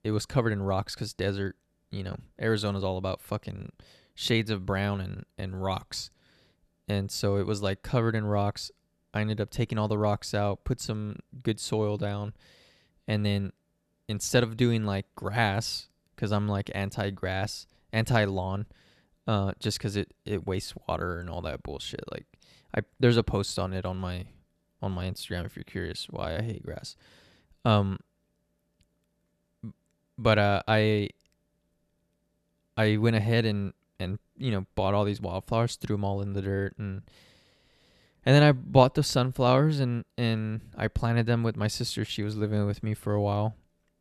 it was covered in rocks because desert, you know, Arizona is all about fucking shades of brown and, and rocks. And so it was like covered in rocks. I ended up taking all the rocks out, put some good soil down, and then instead of doing like grass, because I'm like anti grass. Anti lawn, uh, just because it, it wastes water and all that bullshit. Like, I, there's a post on it on my, on my Instagram if you're curious why I hate grass. Um, but, uh, I, I went ahead and, and, you know, bought all these wildflowers, threw them all in the dirt, and, and then I bought the sunflowers and, and I planted them with my sister. She was living with me for a while.